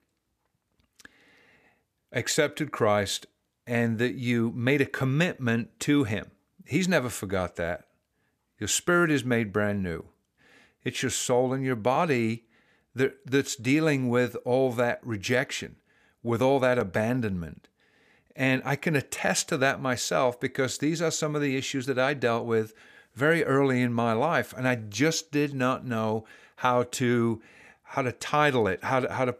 accepted Christ and that you made a commitment to Him. He's never forgot that. Your spirit is made brand new, it's your soul and your body that's dealing with all that rejection, with all that abandonment. And I can attest to that myself because these are some of the issues that I dealt with very early in my life. And I just did not know how to, how to title it, how to, how to